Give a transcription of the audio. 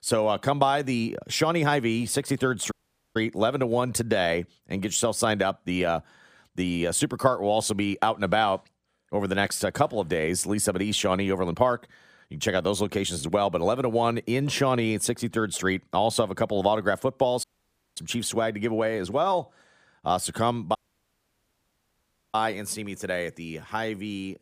So uh, come by the Shawnee High sixty third Street, eleven to one today, and get yourself signed up. the uh, The uh, super cart will also be out and about over the next uh, couple of days. At least up at East Shawnee Overland Park, you can check out those locations as well. But eleven to one in Shawnee, sixty third Street. Also have a couple of autographed footballs, some Chiefs swag to give away as well. Uh, so, come by and see me today at the V